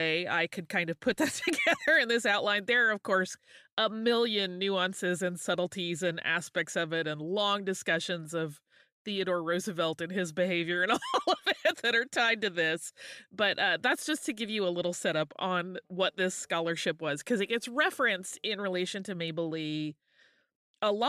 I could kind of put that together in this outline. There are, of course, a million nuances and subtleties and aspects of it and long discussions of Theodore Roosevelt and his behavior and all of it. That are tied to this. But uh, that's just to give you a little setup on what this scholarship was, because it gets referenced in relation to Mabel Lee a